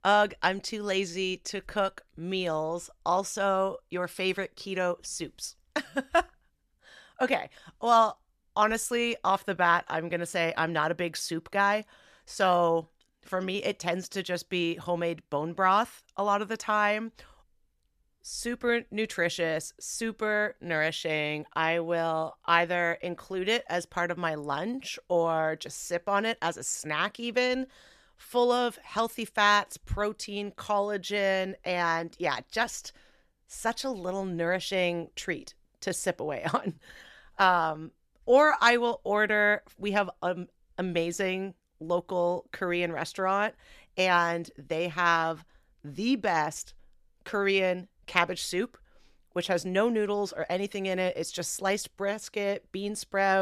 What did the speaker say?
ugh, I'm too lazy to cook meals? Also, your favorite keto soups? Okay. Well, honestly, off the bat, I'm going to say I'm not a big soup guy. So for me, it tends to just be homemade bone broth a lot of the time. Super nutritious, super nourishing. I will either include it as part of my lunch or just sip on it as a snack, even full of healthy fats, protein, collagen, and yeah, just such a little nourishing treat. To sip away on. Um, or I will order. We have an amazing local Korean restaurant and they have the best Korean cabbage soup, which has no noodles or anything in it. It's just sliced brisket, bean